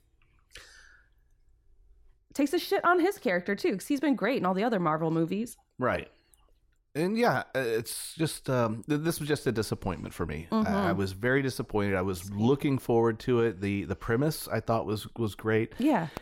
Takes a shit on his character too, because he's been great in all the other Marvel movies, right? And yeah, it's just um, this was just a disappointment for me. Mm-hmm. I, I was very disappointed. I was looking forward to it. The the premise I thought was was great. Yeah.